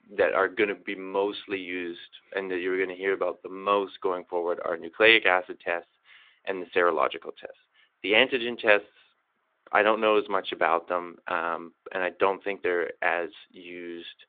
that are going to be mostly used and that you're going to hear about the most going forward are nucleic acid tests and the serological tests. The antigen tests i don't know as much about them um, and i don't think they're as used